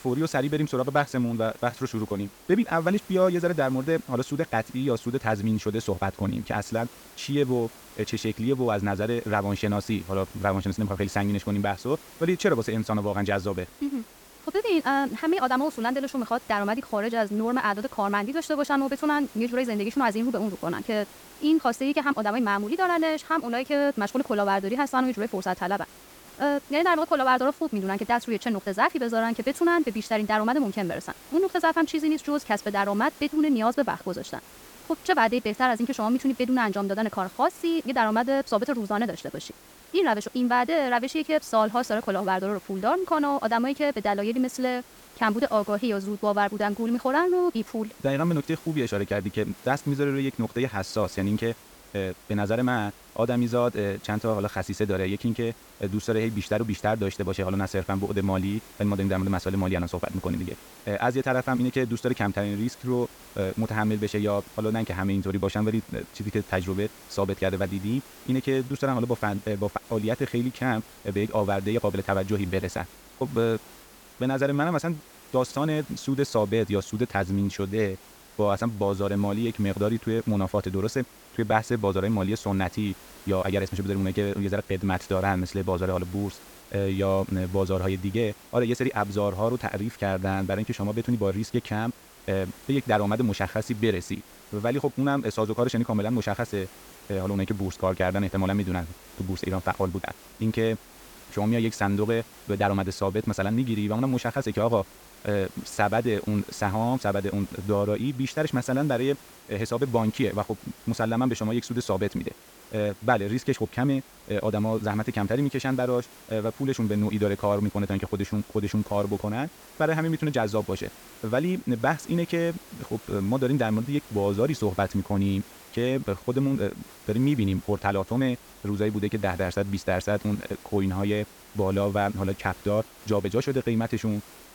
و سری بریم سراغ بحثمون و بحث رو شروع کنیم ببین اولش بیا یه ذره در مورد حالا سود قطعی یا سود تضمین شده صحبت کنیم که اصلا چیه و چه شکلیه و از نظر روانشناسی حالا روانشناسی نمیخوایم خیلی سنگینش کنیم بحثو ولی چرا باسه انسان واقعا جذابه خب ببین همه آدما اصولا دلشون میخواد درآمدی خارج از نرم اعداد کارمندی داشته باشن و بتونن یه جورای زندگیشون رو از این رو به اون رو کنن که این خواسته ای که هم آدمای معمولی دارنش هم اونایی که مشغول کلاورداری هستن و یه جورای فرصت طلبه یعنی در واقع کلاوردارا خوب میدونن که دست روی چه نقطه ضعفی بذارن که بتونن به بیشترین درآمد ممکن برسن اون نقطه ضعف هم چیزی نیست جز کسب درآمد بدون نیاز به وقت گذاشتن خب چه وعده بهتر از اینکه شما میتونی بدون انجام دادن کار خاصی یه درآمد ثابت روزانه داشته باشی این روش و این وعده روشیه که سالها سر کلاهبردارا رو پولدار میکنه و آدمایی که به دلایلی مثل کمبود آگاهی یا زود باور بودن گول میخورن رو بی پول دقیقا به نکته خوبی اشاره کردی که دست میذاره روی یک نقطه حساس یعنی اینکه به نظر من آدمیزاد زاد چند تا حالا خصیصه داره یکی اینکه دوست داره بیشتر و بیشتر داشته باشه حالا نه صرفا بعد مالی ولی ما داریم در مورد مسائل مالی الان صحبت میکنیم دیگه از یه طرف هم اینه که دوست داره کمترین ریسک رو متحمل بشه یا حالا نه اینکه همه اینطوری باشن ولی چیزی که تجربه ثابت کرده و دیدیم اینه که دوست دارم حالا با, با فعالیت خیلی کم به یک آورده قابل توجهی برسم خب به نظر منم اصلا داستان سود ثابت یا سود تضمین شده با اصلا بازار مالی یک مقداری توی منافات درست توی بحث بازارهای مالی سنتی یا اگر اسمش رو بذاریم اونایی که یه ذره قدمت دارن مثل بازار حالا بورس یا بازارهای دیگه آره یه سری ابزارها رو تعریف کردن برای اینکه شما بتونی با ریسک کم به یک درآمد مشخصی برسی ولی خب اونم سازوکارش یعنی کاملا مشخصه حالا اونایی که بورس کار کردن احتمالا میدونن تو بورس ایران فعال بودن اینکه شما میای یک صندوق درآمد ثابت مثلا میگیری و اونم مشخصه که آقا سبد اون سهام سبد اون دارایی بیشترش مثلا برای حساب بانکیه و خب مسلما به شما یک سود ثابت میده بله ریسکش خب کمه آدما زحمت کمتری میکشن براش و پولشون به نوعی داره کار میکنه تا اینکه خودشون خودشون کار بکنن برای همین میتونه جذاب باشه ولی بحث اینه که خب ما داریم در مورد یک بازاری صحبت میکنیم که خودمون داریم میبینیم پرتلاتوم روزایی بوده که 10 درصد 20 درصد اون کوین های بالا و حالا کپدار جابجا جا شده قیمتشون